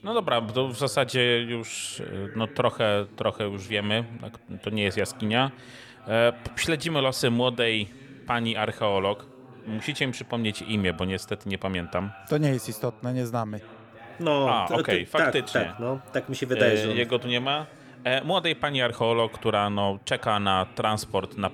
No dobra, to w zasadzie już no trochę, trochę już wiemy. To nie jest jaskinia. Śledzimy losy młodej pani archeolog. Musicie mi im przypomnieć imię, bo niestety nie pamiętam. To nie jest istotne, nie znamy. No, okej, okay. faktycznie. Tak, no, tak mi się wydaje, że... Jego tu nie ma. Młodej pani archeolog, która no, czeka na transport na